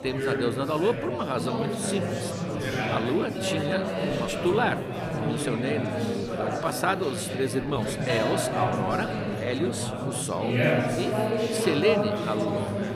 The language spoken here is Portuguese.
a deusa da Lua por uma razão muito simples. A Lua tinha um titular. Eu mencionei no episódio passado os três irmãos, Eos, a Aurora, Helios, o Sol, e Selene, a Lua.